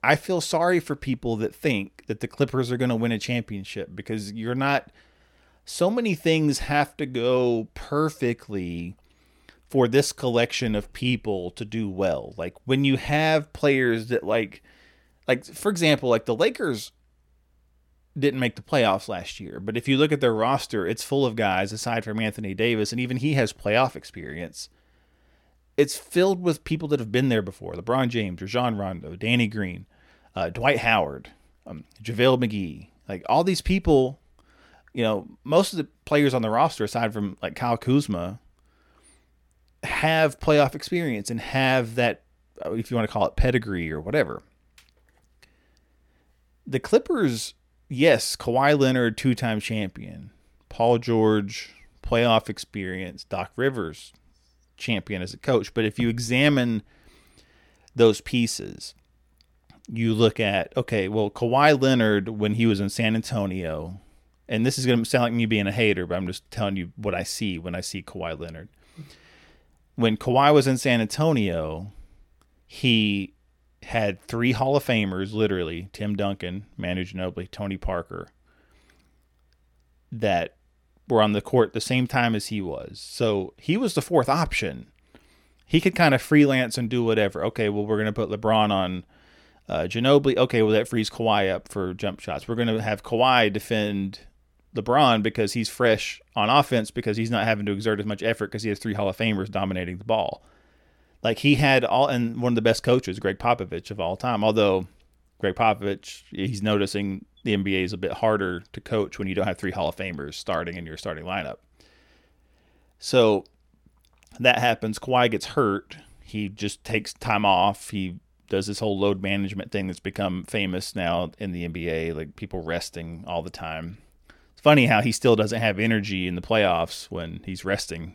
i feel sorry for people that think that the clippers are going to win a championship because you're not so many things have to go perfectly for this collection of people to do well like when you have players that like like for example like the lakers didn't make the playoffs last year, but if you look at their roster, it's full of guys. Aside from Anthony Davis, and even he has playoff experience. It's filled with people that have been there before: LeBron James, Rajon Rondo, Danny Green, uh, Dwight Howard, um, JaVale McGee. Like all these people, you know, most of the players on the roster, aside from like Kyle Kuzma, have playoff experience and have that, if you want to call it pedigree or whatever. The Clippers. Yes, Kawhi Leonard, two time champion. Paul George, playoff experience. Doc Rivers, champion as a coach. But if you examine those pieces, you look at, okay, well, Kawhi Leonard, when he was in San Antonio, and this is going to sound like me being a hater, but I'm just telling you what I see when I see Kawhi Leonard. When Kawhi was in San Antonio, he. Had three Hall of Famers, literally Tim Duncan, Manu Ginobili, Tony Parker, that were on the court the same time as he was. So he was the fourth option. He could kind of freelance and do whatever. Okay, well, we're going to put LeBron on uh, Ginobili. Okay, well, that frees Kawhi up for jump shots. We're going to have Kawhi defend LeBron because he's fresh on offense because he's not having to exert as much effort because he has three Hall of Famers dominating the ball. Like he had all, and one of the best coaches, Greg Popovich of all time. Although, Greg Popovich, he's noticing the NBA is a bit harder to coach when you don't have three Hall of Famers starting in your starting lineup. So that happens. Kawhi gets hurt. He just takes time off. He does this whole load management thing that's become famous now in the NBA, like people resting all the time. It's funny how he still doesn't have energy in the playoffs when he's resting